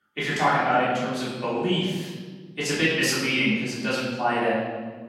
if you're talking about it in terms of belief it's a bit misleading because it doesn't imply that